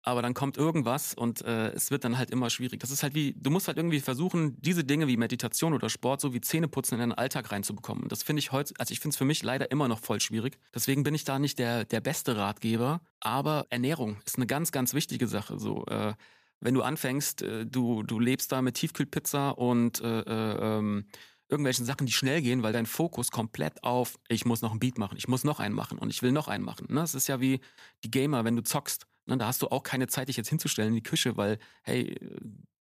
aber dann kommt irgendwas und äh, es wird dann halt immer schwierig. Das ist halt wie du musst halt irgendwie versuchen diese Dinge wie Meditation oder Sport so wie Zähneputzen in deinen Alltag reinzubekommen. das finde ich heute, also ich finde es für mich leider immer noch voll schwierig. Deswegen bin ich da nicht der der beste Ratgeber. Aber Ernährung ist eine ganz ganz wichtige Sache. So äh, wenn du anfängst, äh, du du lebst da mit Tiefkühlpizza und äh, äh, äh, irgendwelchen Sachen, die schnell gehen, weil dein Fokus komplett auf ich muss noch einen Beat machen, ich muss noch einen machen und ich will noch einen machen. Ne? Das ist ja wie die Gamer, wenn du zockst. Da hast du auch keine Zeit, dich jetzt hinzustellen in die Küche, weil, hey,